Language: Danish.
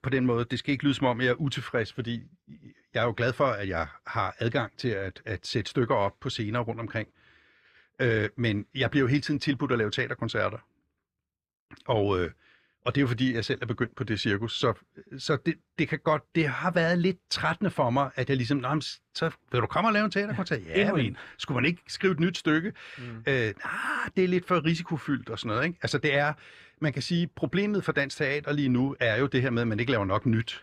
på den måde... Det skal ikke lyde, som om jeg er utilfreds, fordi jeg er jo glad for, at jeg har adgang til at, at sætte stykker op på scener rundt omkring. Men jeg bliver jo hele tiden tilbudt at lave teaterkoncerter. Og... Og det er jo fordi, jeg selv er begyndt på det cirkus. Så, så det, det kan godt... Det har været lidt trættende for mig, at jeg ligesom... så vil du komme og lave en er Ja, ja jeg men skulle man ikke skrive et nyt stykke? Mm. Øh, Nej, nah, det er lidt for risikofyldt og sådan noget, ikke? Altså, det er... Man kan sige, problemet for dansk teater lige nu, er jo det her med, at man ikke laver nok nyt.